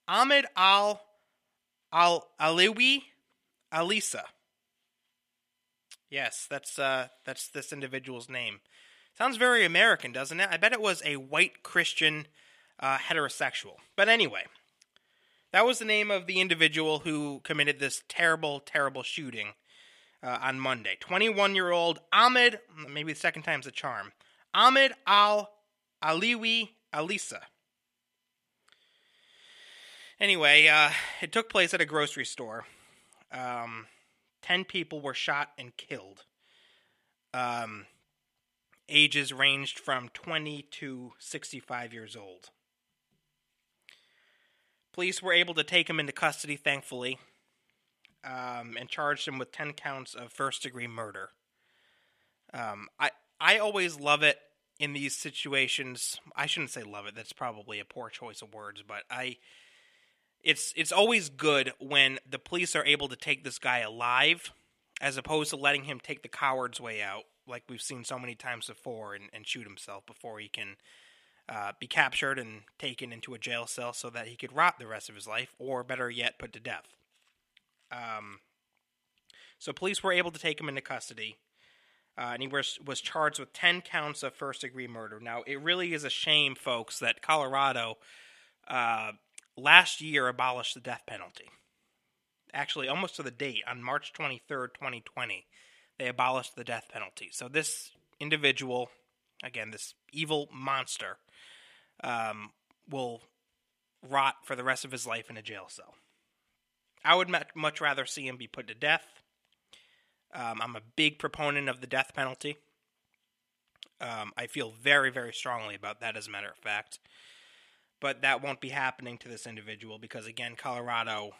ahmed al al aliwi alisa yes that's uh, that's this individual's name sounds very american doesn't it i bet it was a white christian uh, heterosexual but anyway that was the name of the individual who committed this terrible, terrible shooting uh, on Monday. 21 year old Ahmed, maybe the second time's a charm. Ahmed Al Aliwi Alisa. Anyway, uh, it took place at a grocery store. Um, 10 people were shot and killed. Um, ages ranged from 20 to 65 years old. Police were able to take him into custody, thankfully, um, and charged him with ten counts of first-degree murder. Um, I I always love it in these situations. I shouldn't say love it; that's probably a poor choice of words. But I, it's it's always good when the police are able to take this guy alive, as opposed to letting him take the coward's way out, like we've seen so many times before, and, and shoot himself before he can. Uh, be captured and taken into a jail cell so that he could rot the rest of his life, or better yet, put to death. Um, so, police were able to take him into custody, uh, and he was was charged with ten counts of first degree murder. Now, it really is a shame, folks, that Colorado uh, last year abolished the death penalty. Actually, almost to the date, on March twenty third, twenty twenty, they abolished the death penalty. So, this individual, again, this evil monster. Um, will rot for the rest of his life in a jail cell. I would much rather see him be put to death. Um, I'm a big proponent of the death penalty. Um, I feel very, very strongly about that, as a matter of fact. But that won't be happening to this individual because, again, Colorado